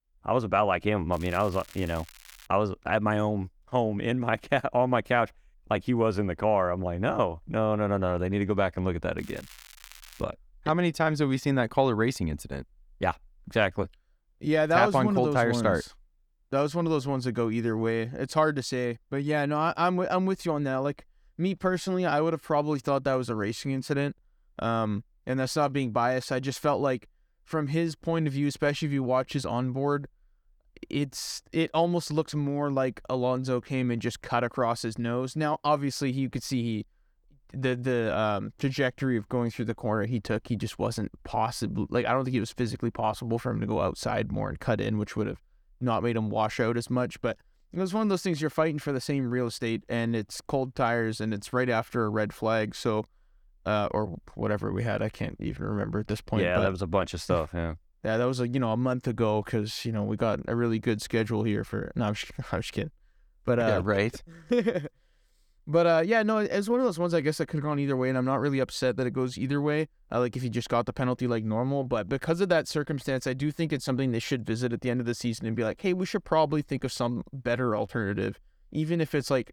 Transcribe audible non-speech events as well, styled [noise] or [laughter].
I was about like him. I mean, I was, you know, I was at my own home in my ca- on my couch like he was in the car. I'm like, no, no, no, no, no. They need to go back and look at that again. But how many times have we seen that caller racing incident? Yeah, exactly. Yeah, that Tap was on one of those tire ones. That was one of those ones that go either way. It's hard to say, but yeah, no, I, I'm w- I'm with you on that. Like, me personally, I would have probably thought that was a racing incident. Um, and that's not being biased. I just felt like from his point of view, especially if you watch his on board, it's it almost looks more like alonzo came and just cut across his nose. Now, obviously, you could see he the the um trajectory of going through the corner he took he just wasn't possible like i don't think it was physically possible for him to go outside more and cut in which would have not made him wash out as much but it was one of those things you're fighting for the same real estate and it's cold tires and it's right after a red flag so uh or whatever we had i can't even remember at this point yeah but, that was a bunch of stuff yeah yeah that was like you know a month ago because you know we got a really good schedule here for no, i'm, just, I'm just kidding but uh yeah, right [laughs] But, uh, yeah, no, it's one of those ones I guess that could have gone either way, and I'm not really upset that it goes either way. Uh, like, if you just got the penalty like normal, but because of that circumstance, I do think it's something they should visit at the end of the season and be like, hey, we should probably think of some better alternative, even if it's like